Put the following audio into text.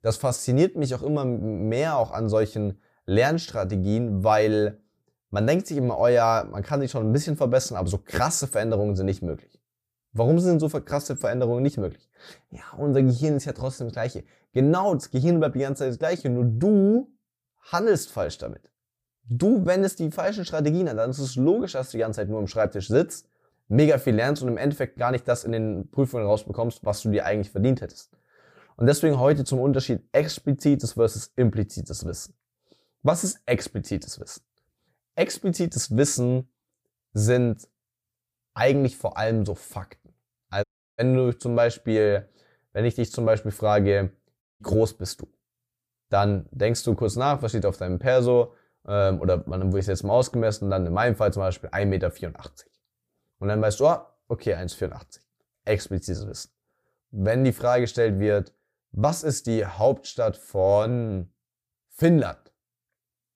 das fasziniert mich auch immer mehr auch an solchen Lernstrategien, weil man denkt sich immer, oh ja, man kann sich schon ein bisschen verbessern, aber so krasse Veränderungen sind nicht möglich. Warum sind so krasse Veränderungen nicht möglich? Ja, unser Gehirn ist ja trotzdem das Gleiche. Genau, das Gehirn bleibt die ganze Zeit das Gleiche, nur du handelst falsch damit. Du wendest die falschen Strategien an, dann ist es logisch, dass du die ganze Zeit nur am Schreibtisch sitzt, mega viel lernst und im Endeffekt gar nicht das in den Prüfungen rausbekommst, was du dir eigentlich verdient hättest. Und deswegen heute zum Unterschied explizites versus implizites Wissen. Was ist explizites Wissen? Explizites Wissen sind eigentlich vor allem so Fakten. Also wenn du zum Beispiel, wenn ich dich zum Beispiel frage, wie groß bist du, dann denkst du kurz nach, was steht auf deinem Perso? Oder man, wo ich jetzt mal ausgemessen dann in meinem Fall zum Beispiel 1,84 Meter. Und dann weißt du, oh, okay, 1,84 Meter. Explizites Wissen. Wenn die Frage gestellt wird, was ist die Hauptstadt von Finnland?